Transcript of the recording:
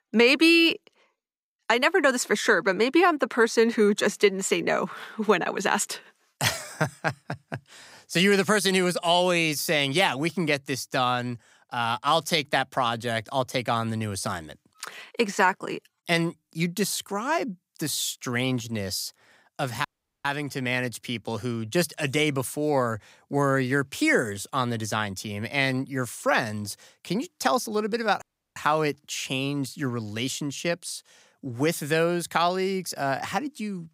maybe. I never know this for sure, but maybe I'm the person who just didn't say no when I was asked. so, you were the person who was always saying, Yeah, we can get this done. Uh, I'll take that project, I'll take on the new assignment. Exactly. And you describe the strangeness of having to manage people who just a day before were your peers on the design team and your friends. Can you tell us a little bit about how it changed your relationships? With those colleagues? Uh, how did you